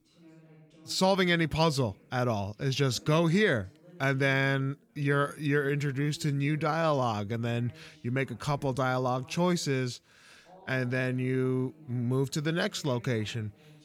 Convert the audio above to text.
solving any puzzle at all. It's just go here, and then you're you're introduced to new dialogue, and then you make a couple dialogue choices. And then you move to the next location,